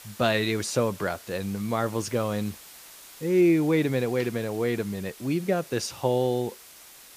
but it was so abrupt and marvel's going hey wait a minute wait a minute wait a minute we've got this